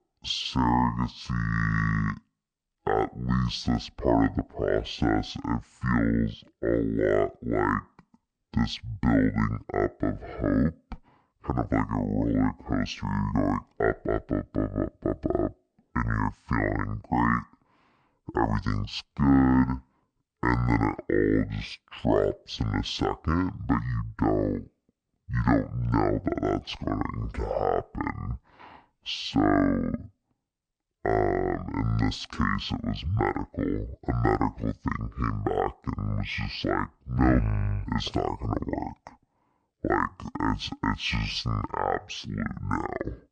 surrogacy, at least this part of the process, it feels a lot like this building up of hope, kind of like a roller coaster, you're going up, up up up up up up, and you're feeling great. everything's good, and then it all just drops in a second, but you don't you don't know that that's going to happen. So um, in this case, it was medical. a medical thing came back and was just like, nope, mm-hmm. it's not gonna work. Like it's it's just an absolute no,